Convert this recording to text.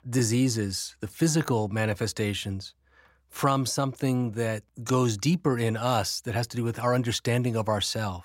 diseases, the physical manifestations, from something that goes deeper in us that has to do with our understanding of